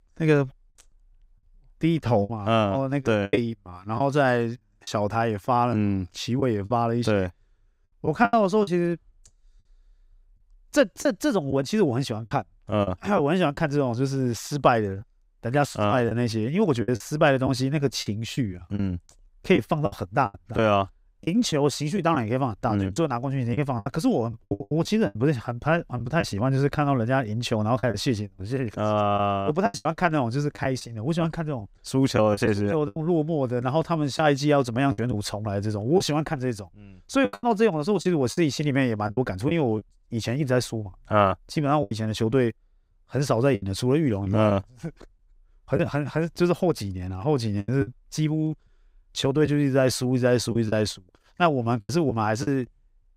是那个低头嘛，然后那个背影嘛，嗯、然后在小台也发了，嗯，齐伟也发了一些。我看到的时候，其实这这这种我其实我很喜欢看。嗯，我很喜欢看这种就是失败的，人家失败的那些，嗯、因为我觉得失败的东西那个情绪啊，嗯，可以放到很大很大。对啊，赢球情绪当然也可以放很大，你、嗯、最后拿冠军也可以放很大。可是我我我其实很不是很很,很不太喜欢，就是看到人家赢球然后开始谢谢我谢谢。啊，我不太喜欢看那种就是开心的，我喜欢看这种输球的谢谢。就这种落寞的，然后他们下一季要怎么样卷土重来这种，我喜欢看这种。嗯，所以我看到这种的时候，其实我自己心里面也蛮多感触，因为我。以前一直在输嘛，嗯，基本上我以前的球队很少在赢的，除了玉龙以外，很、嗯、很、很就是后几年啊，后几年是几乎球队就一直在输、一直在输、一直在输。那我们可是我们还是